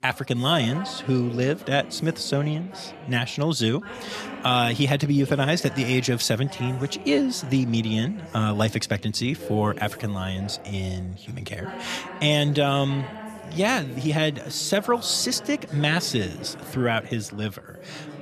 African lions who lived at Smithsonian's National Zoo. Uh, he had to be euthanized at the age of 17, which is the median uh, life expectancy for African lions in human care. And um, yeah, he had several cystic masses throughout his liver.